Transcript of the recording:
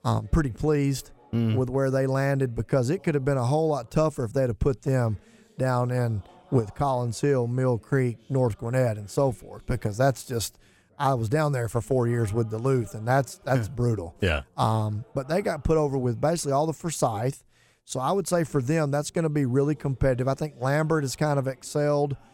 um, pretty pleased. Mm-hmm. With where they landed because it could have been a whole lot tougher if they'd have put them down in with Collins Hill, Mill Creek, North Gwinnett, and so forth. Because that's just—I was down there for four years with Duluth, and that's that's yeah. brutal. Yeah. Um, but they got put over with basically all the Forsyth, so I would say for them that's going to be really competitive. I think Lambert has kind of excelled